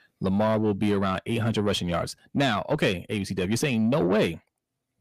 Lamar will be around 800 rushing yards. Now, okay, ABC Def, you're saying no way.